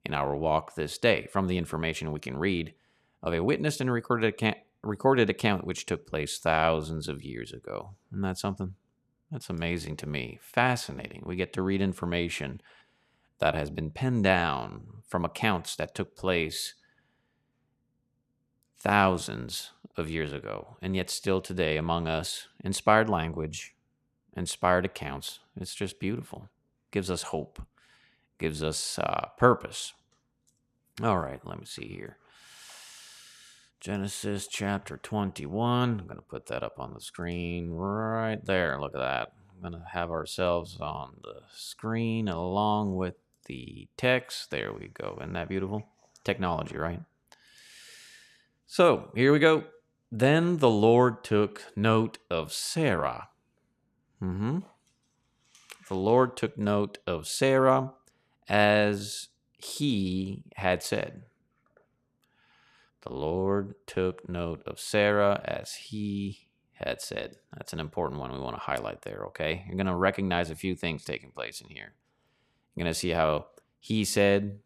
in our walk this day from the information we can read of a witnessed and recorded account. Recorded account, which took place thousands of years ago, and that something that's amazing to me. Fascinating. We get to read information that has been penned down from accounts that took place thousands of years ago, and yet still today among us, inspired language, inspired accounts. It's just beautiful. It gives us hope. It gives us uh, purpose. All right. Let me see here genesis chapter 21 i'm gonna put that up on the screen right there look at that i'm gonna have ourselves on the screen along with the text there we go isn't that beautiful technology right so here we go then the lord took note of sarah mhm the lord took note of sarah as he had said the Lord took note of Sarah as He had said. That's an important one we want to highlight. There, okay? You're gonna recognize a few things taking place in here. You're gonna see how He said,